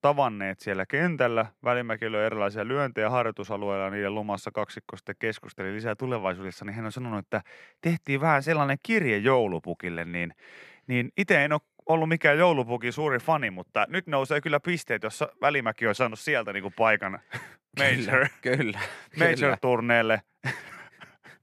tavanneet siellä kentällä, välimäkilö erilaisia lyöntejä harjoitusalueella niiden lumassa kaksikko sitten keskusteli lisää tulevaisuudessa, niin hän on sanonut, että tehtiin vähän sellainen kirje joulupukille, niin, niin itse en ole ollut mikään joulupukin suuri fani, mutta nyt nousee kyllä pisteet, jossa Välimäki on saanut sieltä niinku paikan kyllä, major, kyllä, kyllä. major-turneelle.